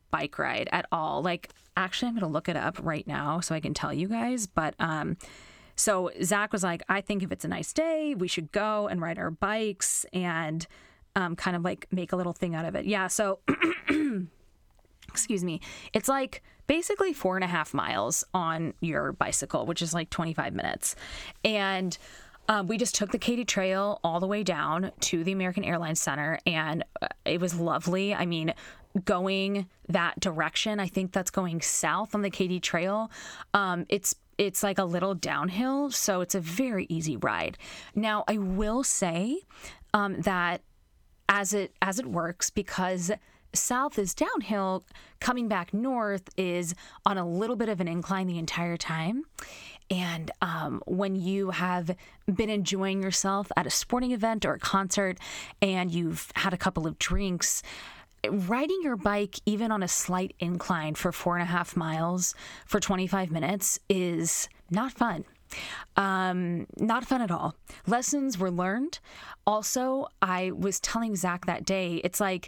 bike ride at all. Like, actually, I'm going to look it up right now so I can tell you guys. But um, so Zach was like, I think if it's a nice day, we should go and ride our bikes and um, kind of like make a little thing out of it. Yeah. So, excuse me. It's like basically four and a half miles on your bicycle, which is like 25 minutes. And, um, we just took the Katy Trail all the way down to the American Airlines Center, and it was lovely. I mean, going that direction, I think that's going south on the Katy Trail. Um, it's it's like a little downhill, so it's a very easy ride. Now I will say um, that as it as it works because south is downhill, coming back north is on a little bit of an incline the entire time. And um, when you have been enjoying yourself at a sporting event or a concert and you've had a couple of drinks, riding your bike even on a slight incline for four and a half miles for 25 minutes is not fun. Um, Not fun at all. Lessons were learned. Also, I was telling Zach that day, it's like,